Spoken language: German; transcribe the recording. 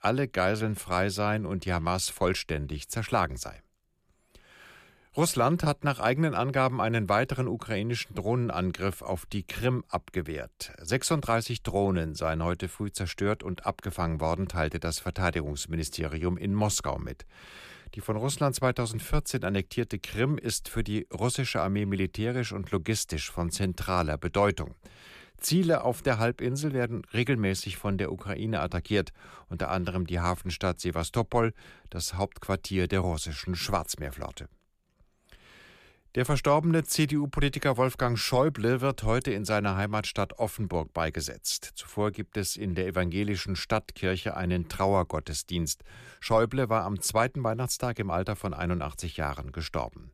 alle Geiseln frei seien und die Hamas vollständig zerschlagen sei. Russland hat nach eigenen Angaben einen weiteren ukrainischen Drohnenangriff auf die Krim abgewehrt. 36 Drohnen seien heute früh zerstört und abgefangen worden, teilte das Verteidigungsministerium in Moskau mit. Die von Russland 2014 annektierte Krim ist für die russische Armee militärisch und logistisch von zentraler Bedeutung. Ziele auf der Halbinsel werden regelmäßig von der Ukraine attackiert, unter anderem die Hafenstadt Sevastopol, das Hauptquartier der russischen Schwarzmeerflotte. Der verstorbene CDU-Politiker Wolfgang Schäuble wird heute in seiner Heimatstadt Offenburg beigesetzt. Zuvor gibt es in der evangelischen Stadtkirche einen Trauergottesdienst. Schäuble war am zweiten Weihnachtstag im Alter von 81 Jahren gestorben.